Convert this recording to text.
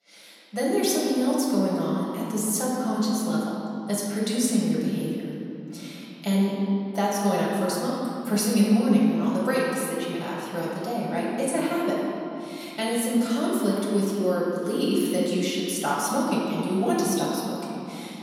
Then there's something else going on at the subconscious level that's producing your behavior. And that's going out for a smoke first thing in the morning and on the breaks that you have throughout the day, right? It's a habit. And it's in conflict with your belief that you should stop smoking and you want to stop smoking.